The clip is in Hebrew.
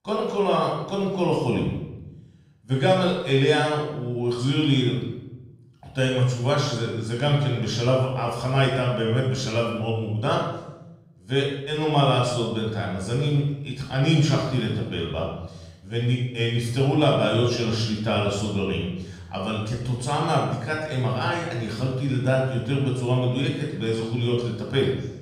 קודם כל, קודם כל החולים. וגם אליה הוא החזיר לי אותה עם התשובה, שזה גם כן בשלב, ההבחנה הייתה באמת בשלב מאוד מוקדם, ואין לו מה לעשות בינתיים. אז אני, אני המשכתי לטפל בה. ונפתרו לה הבעיות של השליטה על הסוגרים, אבל כתוצאה מהבדיקת MRI, אני יכולתי לדעת יותר בצורה מדויקת באיזה חוליות לטפל.